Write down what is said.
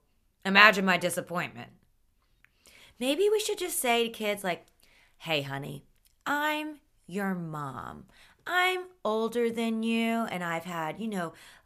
Imagine my disappointment. Maybe we should just say to kids, like, hey, honey, I'm your mom. I'm older than you, and I've had, you know,